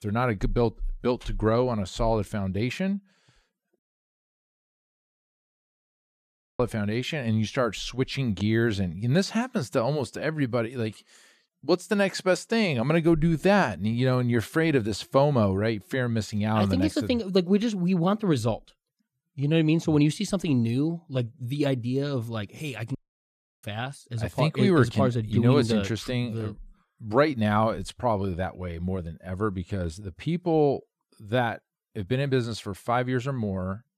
not a good built built to grow on a solid foundation. solid foundation and you start switching gears and and this happens to almost everybody, like what's the next best thing i'm going to go do that and you know and you're afraid of this fomo right fear of missing out i on think it's the, the thing like we just we want the result you know what i mean so when you see something new like the idea of like hey i can fast As i a think part, we were as far as a doing you know what's interesting the, uh, right now it's probably that way more than ever because the people that have been in business for five years or more